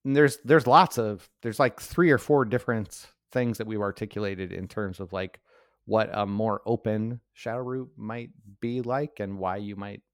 And there's there's lots of there's like three or four different things that we've articulated in terms of like what a more open shadow route might be like, and why you might